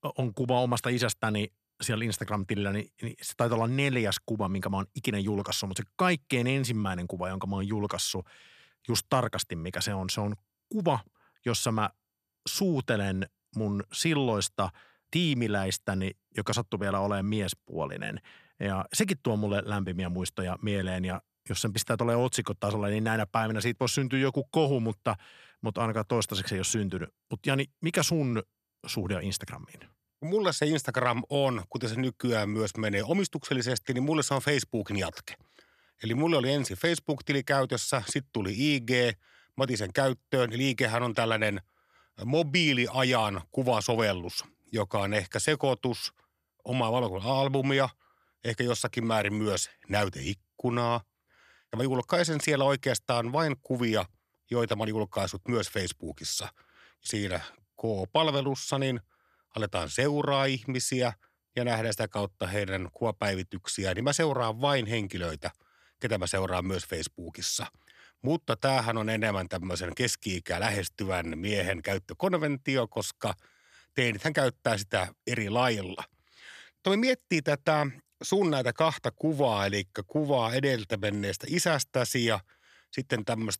on kuva omasta isästäni, siellä Instagram-tilillä, niin, se taitaa olla neljäs kuva, minkä mä oon ikinä julkaissut, mutta se kaikkein ensimmäinen kuva, jonka mä oon julkaissut just tarkasti, mikä se on, se on kuva, jossa mä suutelen mun silloista tiimiläistäni, joka sattuu vielä olemaan miespuolinen. Ja sekin tuo mulle lämpimiä muistoja mieleen, ja jos sen pistää tuolleen otsikot tasolle, niin näinä päivinä siitä voi syntyä joku kohu, mutta, mutta ainakaan toistaiseksi ei ole syntynyt. Mutta Jani, mikä sun suhde on Instagramiin? Mulla se Instagram on, kuten se nykyään myös menee omistuksellisesti, niin mulle se on Facebookin jatke. Eli mulle oli ensin facebook tilikäytössä käytössä, sitten tuli IG, mä sen käyttöön. Eli on tällainen mobiiliajan kuvasovellus, joka on ehkä sekoitus omaa valokuvan albumia, ehkä jossakin määrin myös näyteikkunaa. Ja mä julkaisen siellä oikeastaan vain kuvia, joita mä julkaisut myös Facebookissa siinä K-palvelussa, niin aletaan seuraa ihmisiä ja nähdä sitä kautta heidän kuopäivityksiä, niin mä seuraan vain henkilöitä, ketä mä seuraan myös Facebookissa. Mutta tämähän on enemmän tämmöisen keski lähestyvän miehen käyttökonventio, koska hän käyttää sitä eri lailla. Tomi miettii tätä sun näitä kahta kuvaa, eli kuvaa edeltä menneestä isästäsi ja sitten